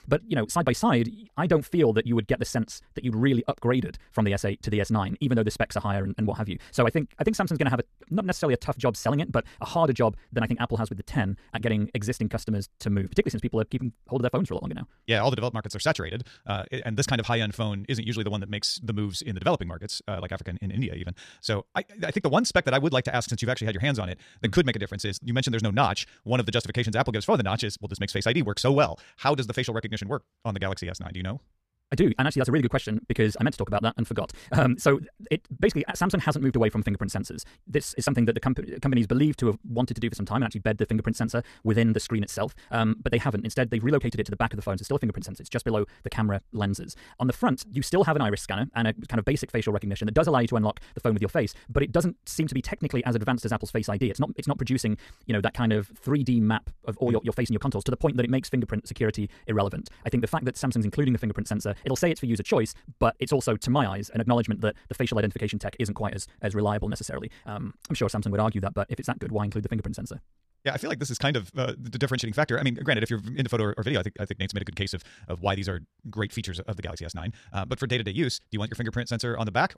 But, you know, side by side, I don't feel that you would get the sense that you'd really upgraded from the S8 to the S9, even though the specs are higher and, and what have you. So I think I think Samsung's gonna have a not necessarily a tough job selling it, but a harder job than I think Apple has with the 10 at getting existing customers to move, particularly since people are keeping hold of their phones for a lot longer now. Yeah, all the developed markets are saturated. Uh, and this kind of high end phone isn't usually the one that makes the moves in the developing markets, uh, like Africa and in India, even. So I, I think the one spec that I would like to ask, since you've actually had your hands on it, that could make a difference is you mentioned there's no notch. One of the justifications Apple gives for the notch is well, this makes Face ID work so well. How does the facial recognition work on the Galaxy S9? Do you know? I do, and actually, that's a really good question because I meant to talk about that and forgot. Um, so it basically, Samsung hasn't moved away from fingerprint sensors this is something that the com- companies believed to have wanted to do for some time and actually bed the fingerprint sensor within the screen itself um, but they haven't, instead they've relocated it to the back of the phone so it's still a fingerprint sensor, it's just below the camera lenses on the front, you still have an iris scanner and a kind of basic facial recognition that does allow you to unlock the phone with your face, but it doesn't seem to be technically as advanced as Apple's face ID it's not, it's not producing you know that kind of 3D map of all mm. your, your face and your contours to the point that it makes fingerprint security irrelevant. I think the fact that Samsung's including the fingerprint sensor, it'll say it's for user choice, but it's also to my eyes an acknowledgement that the facial identification tech isn't quite as as reliable necessarily. Um, I'm sure Samsung would argue that but if it's that good why include the fingerprint sensor? Yeah, I feel like this is kind of uh, the differentiating factor. I mean, granted, if you're into photo or, or video, I think I think Nate's made a good case of, of why these are great features of the Galaxy S nine. Uh, but for day to day use, do you want your fingerprint sensor on the back